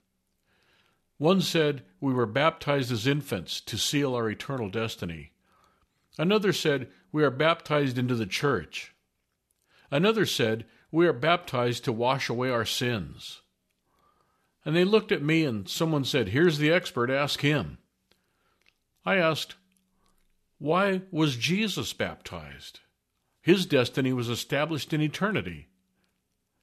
One said, We were baptized as infants to seal our eternal destiny. Another said, We are baptized into the church. Another said, We are baptized to wash away our sins. And they looked at me and someone said, Here's the expert, ask him. I asked, Why was Jesus baptized? His destiny was established in eternity.